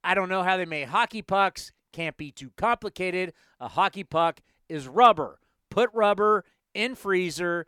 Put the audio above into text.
I don't know how they make hockey pucks, can't be too complicated. A hockey puck is rubber. Put rubber in freezer,